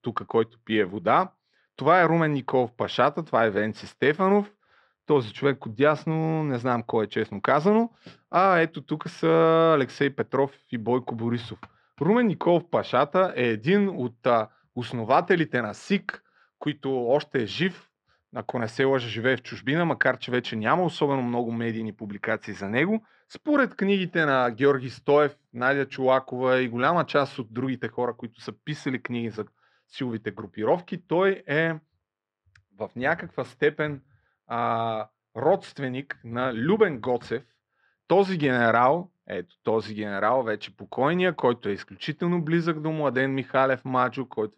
тук, който пие вода. Това е Румен Никол в Пашата, това е Венци Стефанов. Този човек от дясно, не знам кой е честно казано. А ето тук са Алексей Петров и Бойко Борисов. Румен Николов Пашата е един от а, основателите на СИК, който още е жив, ако не се лъжа, живее в чужбина, макар че вече няма особено много медийни публикации за него. Според книгите на Георги Стоев, Надя Чулакова и голяма част от другите хора, които са писали книги за силовите групировки, той е в някаква степен а, родственик на Любен Гоцев, този генерал, ето този генерал, вече покойния, който е изключително близък до младен Михалев Маджо, който